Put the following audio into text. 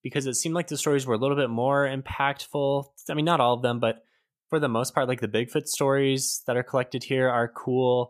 because it seemed like the stories were a little bit more impactful i mean not all of them but for the most part like the bigfoot stories that are collected here are cool